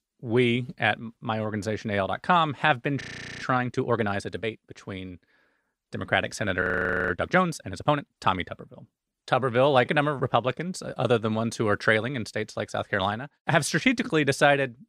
we at my organization, AL.com, have been trying to organize a debate between Democratic Senator Doug Jones and his opponent, Tommy Tupperville. Tupperville, like a number of Republicans, other than ones who are trailing in states like South Carolina, have strategically decided